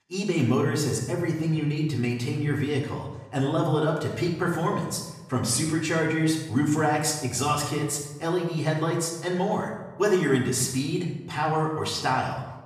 eBay Motors has everything you need to maintain your vehicle and level it up to peak performance from superchargers, roof racks, exhaust kits, LED headlights, and more. Whether you're into speed, power, or style,